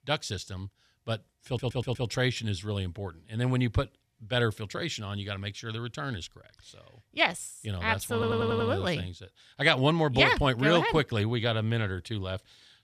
duct system, but filtration is really important. And then when you put better filtration on, you got to make sure the return is correct. So yes, you know absolutely. that's one of those things. That, I got one more bullet bo- yeah, point real ahead. quickly. We got a minute or two left.